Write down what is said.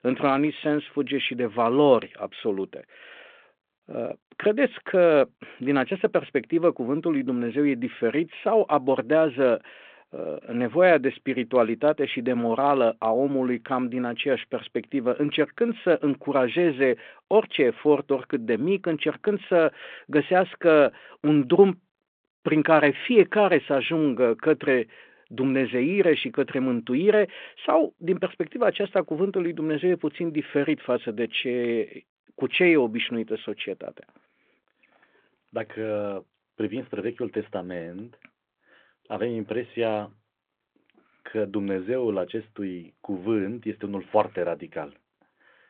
Într-un anumit sens fuge și de valori absolute. Credeți că din această perspectivă cuvântul lui Dumnezeu e diferit sau abordează nevoia de spiritualitate și de morală a omului cam din aceeași perspectivă, încercând să încurajeze orice efort, oricât de mic, încercând să găsească un drum prin care fiecare să ajungă către Dumnezeire și către mântuire, sau din perspectiva aceasta cuvântul lui Dumnezeu, e puțin diferit față de ce cu ce e obișnuită societatea? Dacă privim spre Vechiul Testament, avem impresia că Dumnezeul acestui cuvânt este unul foarte radical.